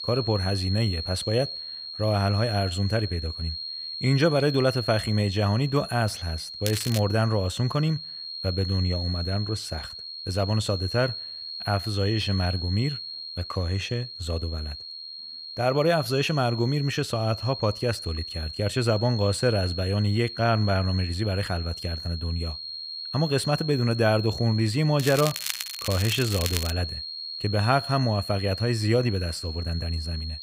کار پرهزینه پس باید راه های پیدا کنیم اینجا برای دولت فخیمه جهانی دو اصل هست بایستی مردن را آسون کنیم و به دنیا اومدن را سخت به زبان ساده افزایش مرگ و میر و کاهش زاد و ولد درباره افزایش مرگ میر میشه ساعتها پادکست تولید کرد گرچه زبان قاصر از بیان یک قرن برنامه ریزی برای خلوت کردن دنیا اما قسمت بدون درد و خون ریزی ماجرا کاهش زاد و ولده که به حق هم موفقیت های زیادی به دست آوردن در این زمینه